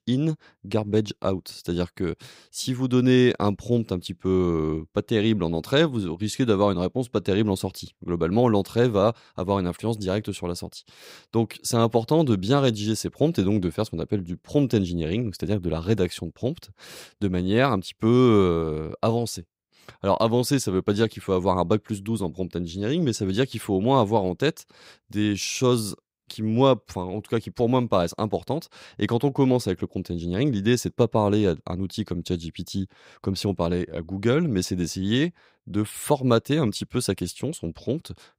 in, garbage out. C'est-à-dire que si vous donnez un prompt un petit peu pas terrible en entrée, vous risquez d'avoir une réponse pas terrible en sortie. Globalement, l'entrée va avoir une influence directe sur la sortie. Donc c'est important de bien rédiger ces prompts et donc de faire ce qu'on appelle du prompt engineering, donc c'est-à-dire de la rédaction de prompts. De manière un petit peu euh, avancée. Alors, avancer, ça veut pas dire qu'il faut avoir un bac plus 12 en prompt engineering, mais ça veut dire qu'il faut au moins avoir en tête des choses qui, moi, enfin, en tout cas, qui pour moi me paraissent importantes. Et quand on commence avec le prompt engineering, l'idée, c'est de pas parler à un outil comme ChatGPT comme si on parlait à Google, mais c'est d'essayer de formater un petit peu sa question, son prompt,